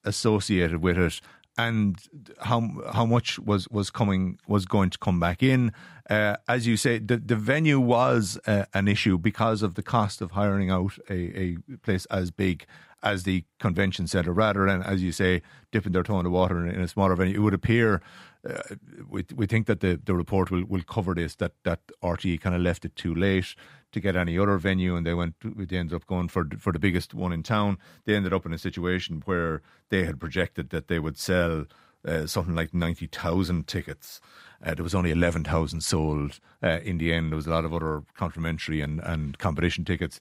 associated with it. And how how much was, was coming was going to come back in? Uh, as you say, the the venue was uh, an issue because of the cost of hiring out a a place as big. As the convention center, rather, and as you say, dipping their toe in the water in a smaller venue. It would appear, uh, we we think that the, the report will, will cover this that, that RTE kind of left it too late to get any other venue, and they went they ended up going for for the biggest one in town. They ended up in a situation where they had projected that they would sell. Uh, something like 90,000 tickets. Uh, there was only 11,000 sold uh, in the end. There was a lot of other complimentary and, and competition tickets.